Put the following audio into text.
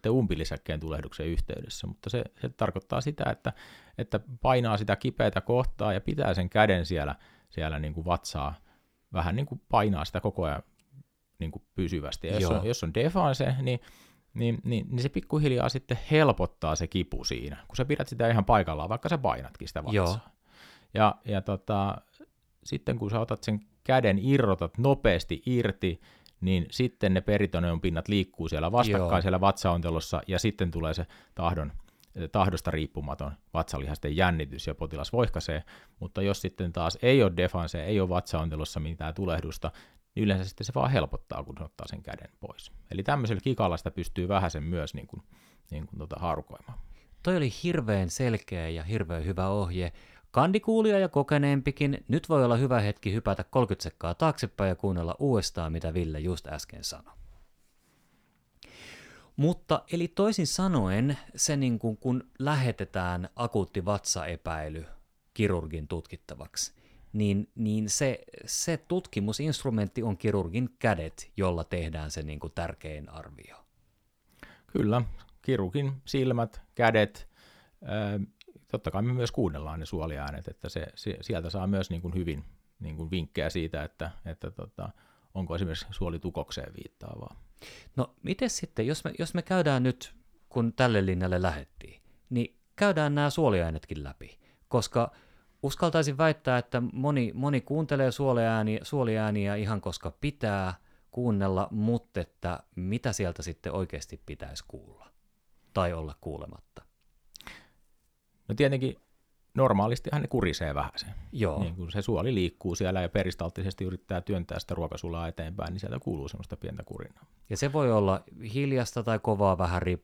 umpilisäkkeen tulehduksen yhteydessä. Mutta se, se tarkoittaa sitä, että, että painaa sitä kipeätä kohtaa ja pitää sen käden siellä, siellä niin kuin vatsaa, vähän niin kuin painaa sitä koko ajan niin kuin pysyvästi. jos on, on defanse, niin, niin, niin, niin, niin se pikkuhiljaa sitten helpottaa se kipu siinä, kun sä pidät sitä ihan paikallaan, vaikka sä painatkin sitä vatsaa. Joo. Ja, ja tota, sitten kun saatat sen käden, irrotat nopeasti irti, niin sitten ne peritoneon pinnat liikkuu siellä vastakkain Joo. siellä vatsaontelossa, ja sitten tulee se tahdon, eh, tahdosta riippumaton vatsalihasten jännitys, ja potilas voihkaisee, mutta jos sitten taas ei ole defanse, ei ole vatsaontelossa mitään tulehdusta, niin yleensä sitten se vaan helpottaa, kun ottaa sen käden pois. Eli tämmöisellä kikalla sitä pystyy vähän sen myös niin kuin, niin kuin tota Toi oli hirveän selkeä ja hirveän hyvä ohje, Kandikuulija ja kokeneempikin, nyt voi olla hyvä hetki hypätä 30 sekkaa taaksepäin ja kuunnella uudestaan, mitä Ville just äsken sanoi. Mutta, eli toisin sanoen, se niin kuin kun lähetetään akuutti vatsaepäily kirurgin tutkittavaksi, niin, niin se, se tutkimusinstrumentti on kirurgin kädet, jolla tehdään se niin kuin tärkein arvio. Kyllä, kirurgin silmät, kädet. Totta kai me myös kuunnellaan ne suoliäänet, että se, se, sieltä saa myös niin kuin hyvin niin vinkkejä siitä, että, että tota, onko esimerkiksi suoli tukokseen viittaavaa. No, miten sitten, jos me, jos me käydään nyt, kun tälle linjalle lähettiin, niin käydään nämä suoliäänetkin läpi, koska uskaltaisin väittää, että moni, moni kuuntelee suoliääni, suoliääniä ihan koska pitää kuunnella, mutta että mitä sieltä sitten oikeasti pitäisi kuulla tai olla kuulematta. No tietenkin, normaalistihan ne kurisee vähän se. Joo. Niin kun se suoli liikkuu siellä ja peristaltisesti yrittää työntää sitä ruokasulaa eteenpäin, niin sieltä kuuluu semmoista pientä kurinaa. Ja se voi olla hiljasta tai kovaa vähän